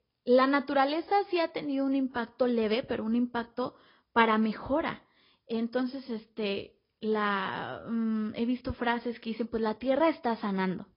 La naturaleza sí ha tenido un impacto leve, pero un impacto para mejora. Entonces, este... La, um, he visto frases que dicen: Pues la tierra está sanando,